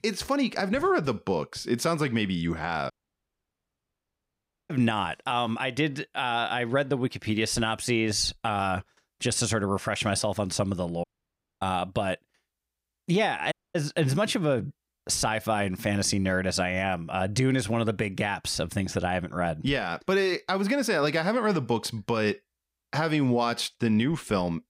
it's funny. I've never read the books. It sounds like maybe you have. have not. Um, I did. Uh, I read the Wikipedia synopses uh, just to sort of refresh myself on some of the lore. Uh, but yeah, as as much of a sci-fi and fantasy nerd as I am, uh, Dune is one of the big gaps of things that I haven't read. Yeah, but it, I was gonna say, like, I haven't read the books, but having watched the new film,